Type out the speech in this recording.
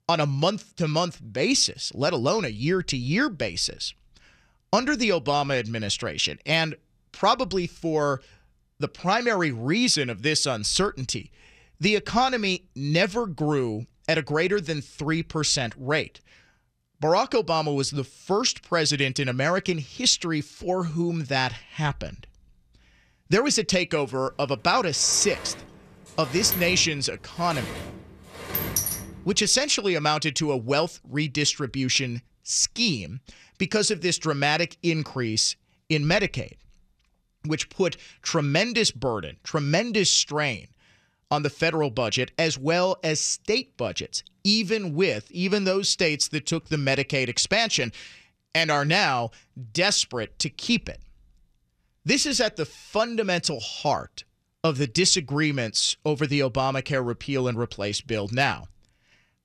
on a month to month basis, let alone a year to year basis. Under the Obama administration, and probably for the primary reason of this uncertainty, the economy never grew at a greater than 3% rate. Barack Obama was the first president in American history for whom that happened there was a takeover of about a sixth of this nation's economy which essentially amounted to a wealth redistribution scheme because of this dramatic increase in medicaid which put tremendous burden tremendous strain on the federal budget as well as state budgets even with even those states that took the medicaid expansion and are now desperate to keep it this is at the fundamental heart of the disagreements over the Obamacare repeal and replace bill now.